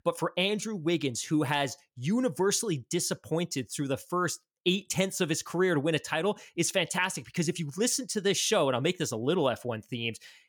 But for Andrew Wiggins, who has universally disappointed through the first eight tenths of his career to win a title, is fantastic because if you listen to this show, and I'll make this a little F1 themed,